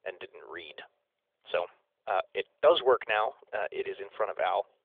and didn't read, so uh, it does work now. Uh, it is in front of Al.